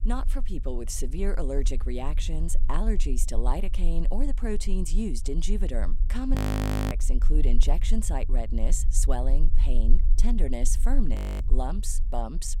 Not for people with severe allergic reactions, allergies to lidocaine, or the proteins used in juvederm. Common effects include injection site redness, swelling, pain, tenderness, firmness, lumps, bumps,